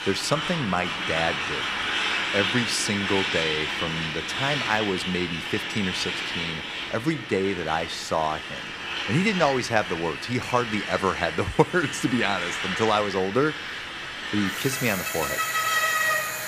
there's something my dad did. Every single day, from the time I was maybe fifteen or sixteen, every day that I saw him, and he didn't always have the words. He hardly ever had the words, to be honest, until I was older. But he would kiss me on the forehead.